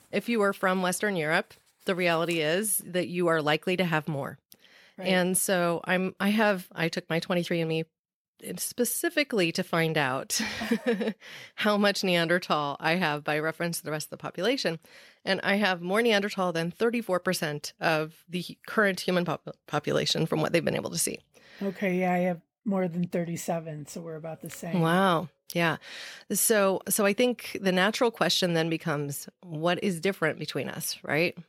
if you were from Western Europe, the reality is that you are likely to have more. Right. and so i'm i have i took my 23andme specifically to find out how much neanderthal i have by reference to the rest of the population and i have more neanderthal than 34% of the current human pop- population from what they've been able to see okay yeah i have more than 37 so we're about the same wow yeah so so i think the natural question then becomes what is different between us right